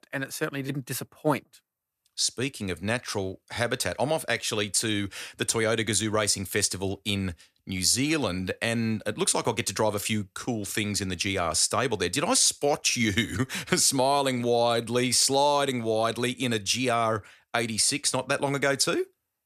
And it certainly didn't disappoint. Speaking of natural habitat, I'm off actually to the Toyota Gazoo Racing Festival in New Zealand. And it looks like I'll get to drive a few cool things in the GR stable there. Did I spot you smiling widely, sliding widely in a GR? 86, not that long ago, too.